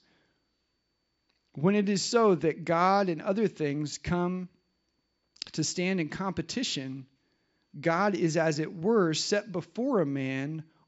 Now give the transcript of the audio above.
when it is so that god and other things come to stand in competition god is as it were set before a man